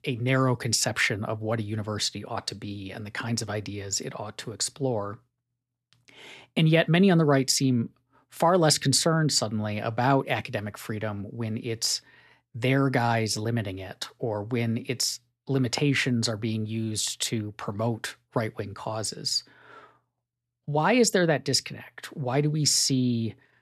a narrow conception of what a university ought to be and the kinds of ideas it ought to explore. And yet, many on the right seem far less concerned suddenly about academic freedom when it's their guys limiting it or when its limitations are being used to promote right wing causes. Why is there that disconnect? Why do we see